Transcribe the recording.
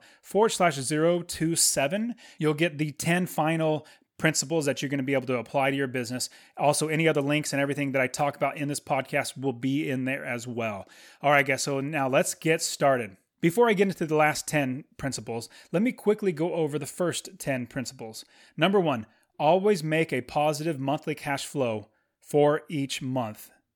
forward slash zero two seven, you'll get the ten final principles that you're going to be able to apply to your business. Also, any other links and everything that I talk about in this podcast will be in there as well. All right, guys. So, now let's get started. Before I get into the last 10 principles, let me quickly go over the first 10 principles. Number one, always make a positive monthly cash flow for each month